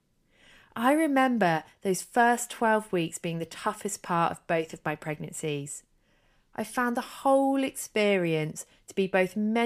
I remember those first 12 weeks being the toughest part of both of my pregnancies. I found the whole experience to be both